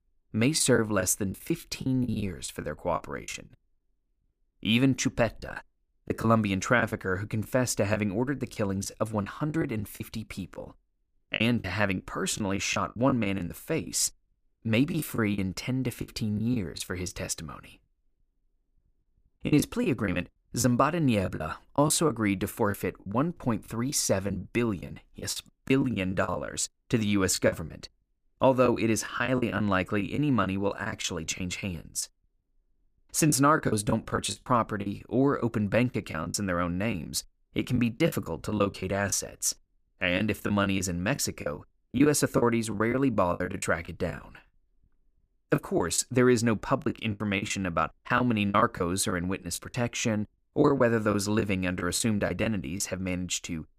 may serve less than 15 years for their cooperation. Even Chupeta, the Colombian trafficker who confessed to having ordered the killings of 150 people and to having personally shot one man in the face. May be free in 10 to 15 years for his testimony. In his plea agreement, Zambada Niebla also agreed to forfeit $1.37 billion, yes, billion dollars, to the U.S. government, although it is highly unlikely any money will actually change hands. Since narcos don't purchase property or open bank accounts in their own names, it can be difficult to locate assets, and if the money is in Mexico, U.S. authorities rarely bother to track it down. Of course, there is no public information about how many narcos are in witness protection or whether those living under assumed identities have managed to